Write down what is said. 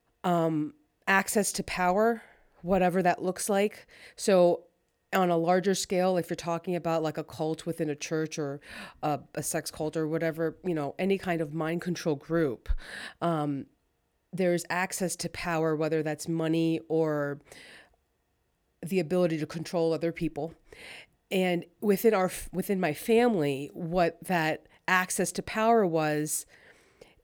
um, access to power, whatever that looks like. So, on a larger scale, if you're talking about like a cult within a church or a, a sex cult or whatever, you know, any kind of mind control group, um, there's access to power, whether that's money or the ability to control other people. And within our within my family, what that access to power was